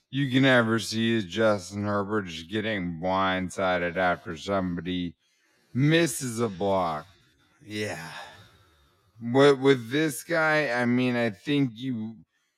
you can ever see is Justin Herbert just getting blindsided after somebody misses a block. Yeah. With, with this guy, I mean, I think you